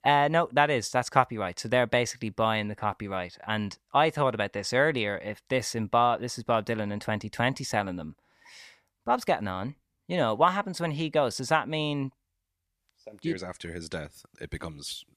Uh no, that is that's copyright. So they're basically buying the copyright. And I thought about this earlier. If this in Bob, this is Bob Dylan in twenty twenty selling them. Bob's getting on. You know what happens when he goes? Does that mean? Seventy you, years after his death, it becomes